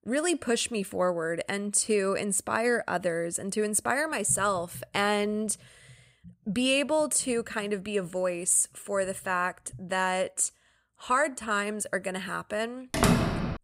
Really push me forward and to inspire others and to inspire myself and be able to kind of be a voice for the fact that hard times are going to happen.